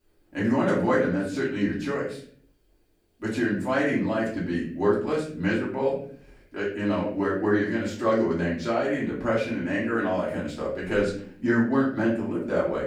And if you want to avoid him, that's certainly your choice, but you're inviting life to be worthless, miserable. You know where where you're going to struggle with anxiety and depression and anger and all that kind of stuff because you weren't meant to live that way.